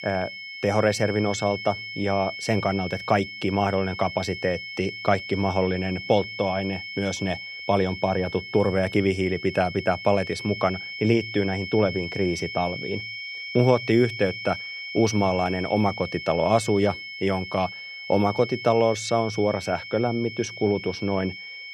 tehoreservin osalta ja sen kannalta, että kaikki mahdollinen kapasiteetti, kaikki mahdollinen polttoaine, myös ne paljon parjatut turve- ja kivihiili pitää pitää paletissa mukana, liittyy näihin tuleviin kriisitalviin. Muhu otti yhteyttä uusmaalainen omakotitaloasuja, jonka omakotitalossa on suora sähkölämmityskulutus noin